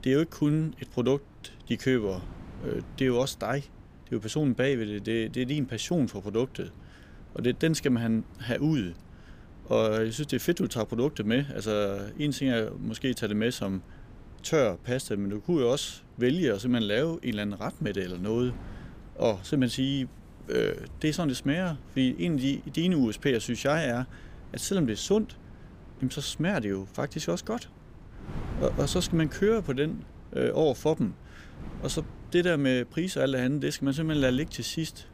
det er jo ikke kun et produkt, de køber. Det er jo også dig. Det er jo personen bagved det. Det er din passion for produktet. Og den skal man have ud og jeg synes, det er fedt, du tager produkter med. Altså en ting er måske at tage det med som tør pasta, men du kunne jo også vælge at lave en eller anden ret med det eller noget. Og simpelthen sige, øh, det er sådan, det smager. Fordi en af dine de, USP'er, synes jeg, er, at selvom det er sundt, jamen, så smager det jo faktisk også godt. Og, og så skal man køre på den øh, over for dem. Og så det der med pris og alt det andet, det skal man simpelthen lade ligge til sidst.